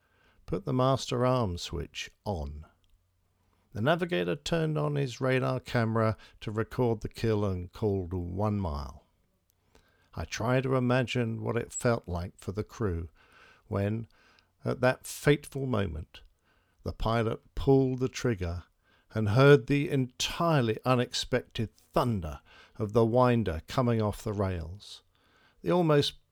put the master arm switch on. The navigator turned on his radar camera to record the kill and called one mile. I try to imagine what it felt like for the crew when, at that fateful moment, the pilot pulled the trigger and heard the entirely unexpected thunder of the winder coming off the rails, the almost